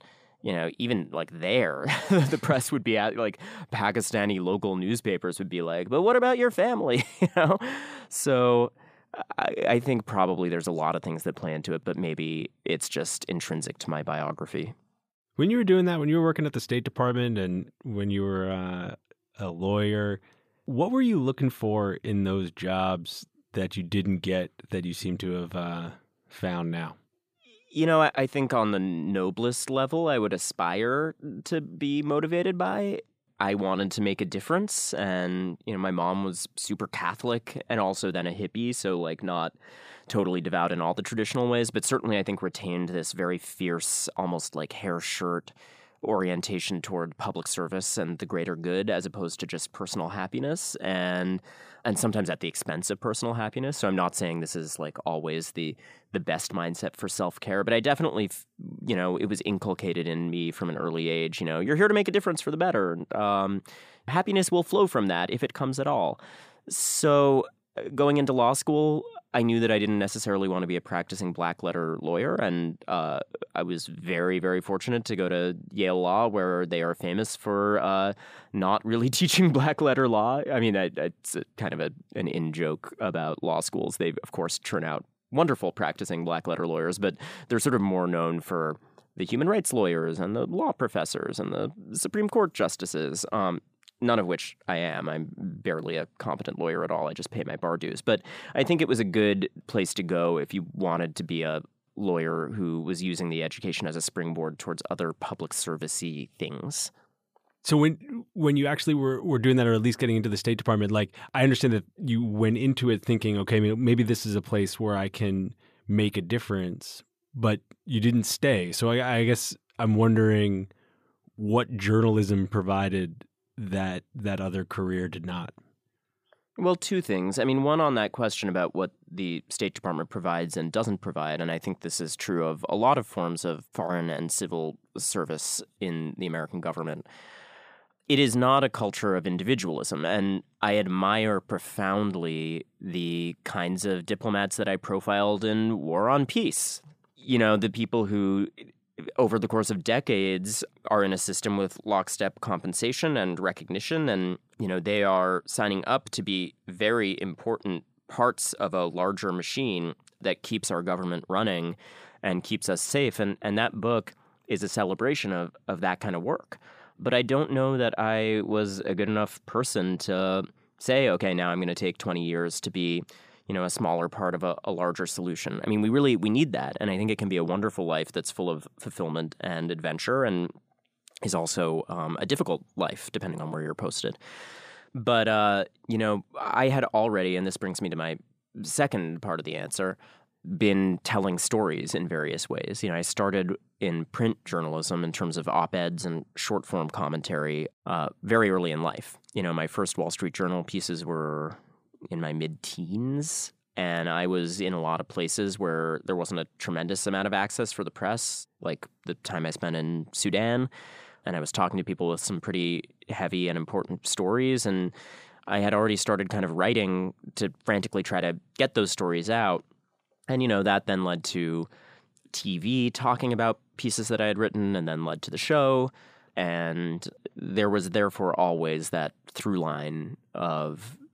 you know even like there, the press would be at like Pakistani local newspapers would be like, "But what about your family?" you know. So I, I think probably there's a lot of things that play into it, but maybe it's just intrinsic to my biography. When you were doing that, when you were working at the State Department, and when you were uh, a lawyer what were you looking for in those jobs that you didn't get that you seem to have uh, found now you know i think on the noblest level i would aspire to be motivated by i wanted to make a difference and you know my mom was super catholic and also then a hippie so like not totally devout in all the traditional ways but certainly i think retained this very fierce almost like hair shirt Orientation toward public service and the greater good, as opposed to just personal happiness, and and sometimes at the expense of personal happiness. So I'm not saying this is like always the the best mindset for self care, but I definitely, you know, it was inculcated in me from an early age. You know, you're here to make a difference for the better. Um, happiness will flow from that if it comes at all. So. Going into law school, I knew that I didn't necessarily want to be a practicing black letter lawyer, and uh, I was very, very fortunate to go to Yale Law, where they are famous for uh, not really teaching black letter law. I mean, it's kind of a, an in joke about law schools. They, of course, turn out wonderful practicing black letter lawyers, but they're sort of more known for the human rights lawyers and the law professors and the Supreme Court justices. Um, none of which i am i'm barely a competent lawyer at all i just pay my bar dues but i think it was a good place to go if you wanted to be a lawyer who was using the education as a springboard towards other public service-y things so when, when you actually were, were doing that or at least getting into the state department like i understand that you went into it thinking okay maybe this is a place where i can make a difference but you didn't stay so i, I guess i'm wondering what journalism provided that, that other career did not well two things i mean one on that question about what the state department provides and doesn't provide and i think this is true of a lot of forms of foreign and civil service in the american government it is not a culture of individualism and i admire profoundly the kinds of diplomats that i profiled in war on peace you know the people who over the course of decades are in a system with lockstep compensation and recognition and, you know, they are signing up to be very important parts of a larger machine that keeps our government running and keeps us safe. And and that book is a celebration of, of that kind of work. But I don't know that I was a good enough person to say, okay, now I'm gonna take twenty years to be you know a smaller part of a, a larger solution i mean we really we need that and i think it can be a wonderful life that's full of fulfillment and adventure and is also um, a difficult life depending on where you're posted but uh, you know i had already and this brings me to my second part of the answer been telling stories in various ways you know i started in print journalism in terms of op-eds and short form commentary uh, very early in life you know my first wall street journal pieces were in my mid teens and I was in a lot of places where there wasn't a tremendous amount of access for the press like the time I spent in Sudan and I was talking to people with some pretty heavy and important stories and I had already started kind of writing to frantically try to get those stories out and you know that then led to TV talking about pieces that I had written and then led to the show and there was therefore always that through line of